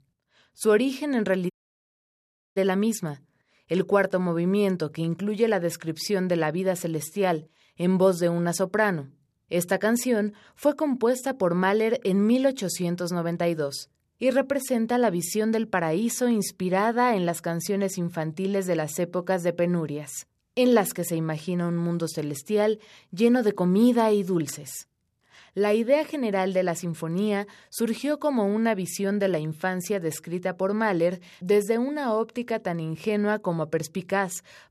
Su origen en realidad de la misma, el cuarto movimiento que incluye la descripción de la vida celestial en voz de una soprano. Esta canción fue compuesta por Mahler en 1892 y representa la visión del paraíso inspirada en las canciones infantiles de las épocas de penurias, en las que se imagina un mundo celestial lleno de comida y dulces. La idea general de la sinfonía surgió como una visión de la infancia descrita por Mahler desde una óptica tan ingenua como perspicaz,